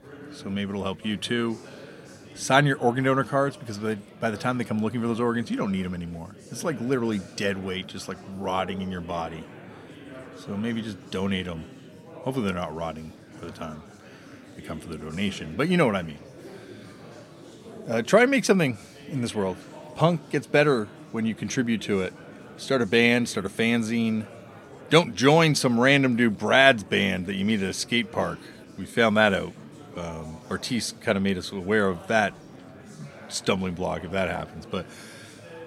So maybe it'll help you too. Sign your organ donor cards because by the time they come looking for those organs, you don't need them anymore. It's like literally dead weight, just like rotting in your body. So maybe just donate them. Hopefully, they're not rotting by the time they come for the donation. But you know what I mean. Uh, try and make something in this world. Punk gets better when you contribute to it. Start a band, start a fanzine. Don't join some random dude, Brad's band, that you meet at a skate park. We found that out. Um, Bartice kind of made us aware of that stumbling block if that happens but